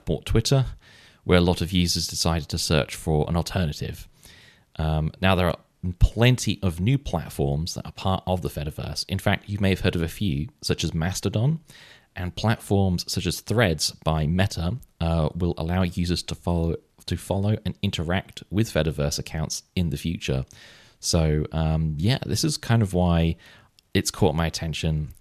bought Twitter, where a lot of users decided to search for an alternative. Um, now there are plenty of new platforms that are part of the Fediverse. In fact, you may have heard of a few, such as Mastodon, and platforms such as Threads by Meta uh, will allow users to follow to follow and interact with Fediverse accounts in the future. So um, yeah, this is kind of why it's caught my attention,